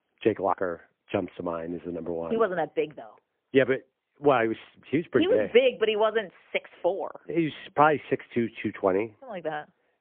Jake Locker jumps to mind. as the number one? He wasn't that big though. Yeah, but. Well, he was—he was pretty. He big. was big, but he wasn't six four. was probably 6'2", 220. something like that.